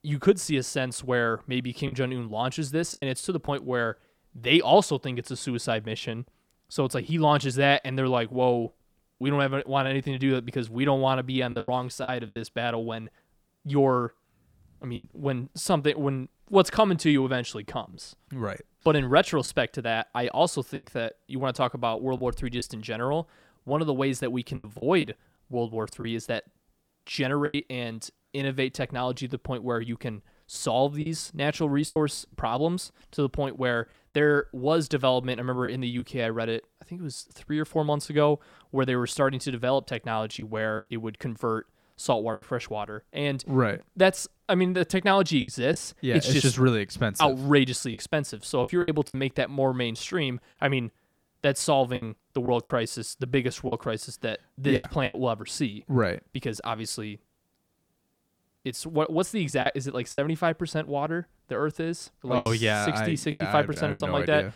you could see a sense where maybe Kim Jong un launches this and it's to the point where they also think it's a suicide mission. So it's like he launches that and they're like, whoa, we don't have any- want anything to do that because we don't want to be on the wrong side of this battle when you're, I mean, when something, when what's coming to you eventually comes. Right but in retrospect to that i also think that you want to talk about world war 3 just in general one of the ways that we can avoid world war 3 is that generate and innovate technology to the point where you can solve these natural resource problems to the point where there was development i remember in the uk i read it i think it was 3 or 4 months ago where they were starting to develop technology where it would convert Salt water fresh water and right. that's I mean the technology exists yeah it's, it's just, just really expensive outrageously expensive so if you're able to make that more mainstream I mean that's solving the world crisis the biggest world crisis that this yeah. planet will ever see right because obviously it's what what's the exact is it like 75 percent water the earth is like oh, yeah 60 65 yeah, percent or something no like idea.